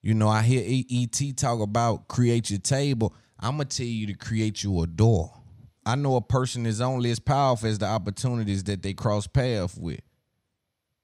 You know, I hear E.E.T. talk about create your table. I'ma tell you to create you a door. I know a person is only as powerful as the opportunities that they cross paths with.